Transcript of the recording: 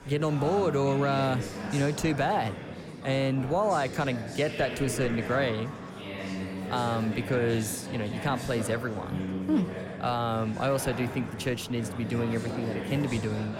get on board or uh, you know too bad and while i kind of get that to a certain degree um, because you know you can't please everyone mm. Um, I also do think the church needs to be doing everything that it can to be doing